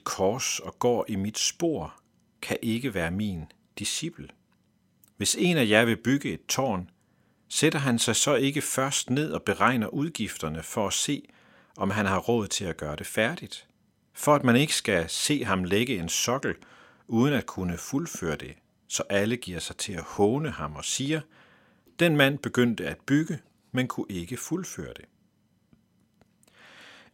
kors og går i mit spor, kan ikke være min disciple. Hvis en af jer vil bygge et tårn, sætter han sig så ikke først ned og beregner udgifterne for at se, om han har råd til at gøre det færdigt, for at man ikke skal se ham lægge en sokkel uden at kunne fuldføre det, så alle giver sig til at håne ham og siger, den mand begyndte at bygge, men kunne ikke fuldføre det.